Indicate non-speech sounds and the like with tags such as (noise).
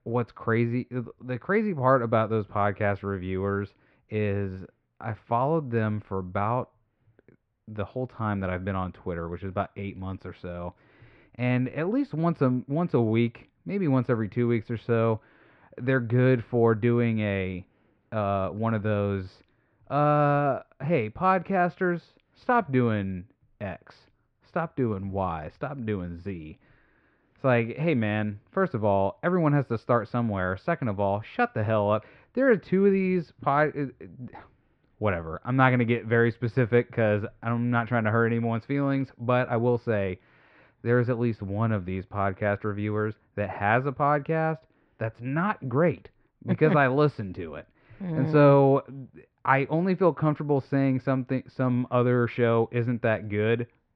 what's crazy, the crazy part about those podcast reviewers is I followed them for about the whole time that I've been on Twitter, which is about eight months or so. And at least once a once a week, maybe once every two weeks or so, they're good for doing a uh, one of those. Uh, hey, podcasters, stop doing X. Stop doing Y. Stop doing Z. It's like, hey, man. First of all, everyone has to start somewhere. Second of all, shut the hell up. There are two of these pod. Whatever. I'm not gonna get very specific because I'm not trying to hurt anyone's feelings, but I will say. There is at least one of these podcast reviewers that has a podcast that's not great because (laughs) I listen to it. Yeah. And so I only feel comfortable saying something some other show isn't that good